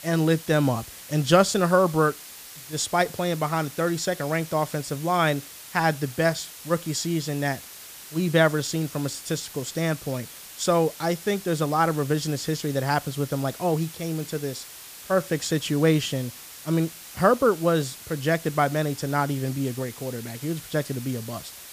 and lit them up. And Justin Herbert, despite playing behind a 32nd ranked offensive line, had the best rookie season that We've ever seen from a statistical standpoint. So I think there's a lot of revisionist history that happens with him. Like, oh, he came into this perfect situation. I mean, Herbert was projected by many to not even be a great quarterback. He was projected to be a bust.